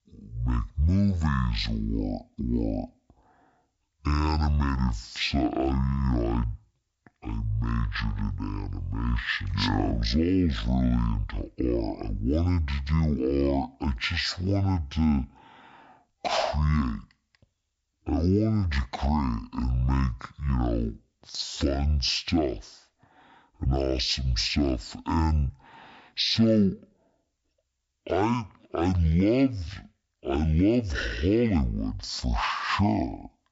make movies or or animated so you know I I majored in animation so yeah. I was always really into art. I wanted to do art. I just wanted to create. I wanted to create and make you know fun stuff and awesome stuff. And so I I loved I love Hollywood for sure.